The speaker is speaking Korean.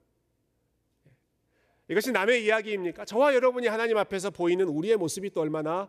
이것이 남의 이야기입니까 저와 여러분이 하나님 앞에서 보이는 우리의 모습이 또 얼마나